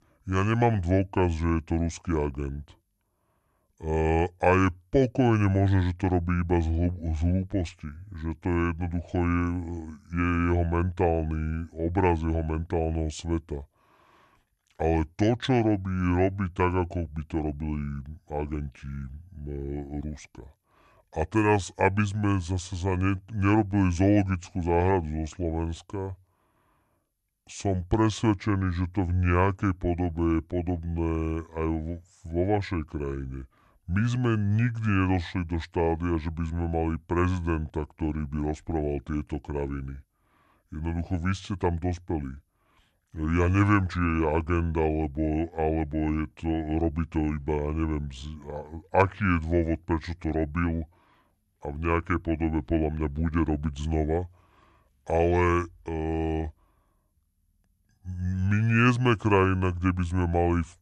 Ja nemám dôkaz, že je to ruský agent. A je pokojne možné, že to robí iba z hlúposti. Že to je jednoducho je, je, jeho mentálny obraz, jeho mentálneho sveta. Ale to, čo robí, robí tak, ako by to robili agenti Ruska. A teraz, aby sme zase sa nerobili zoologickú záhradu zo Slovenska, som presvedčený, že to v nejakej podobe je podobné aj vo vašej krajine. My sme nikdy nedošli do štádia, že by sme mali prezidenta, ktorý by rozprával tieto kraviny. Jednoducho, vy ste tam dospeli. Ja neviem, či je agenda, alebo, alebo je to, robí to iba ja neviem, z, a, aký je dôvod, prečo to robil. A v nejakej podobe podľa mňa bude robiť znova. Ale uh, my nie sme krajina, kde by sme mali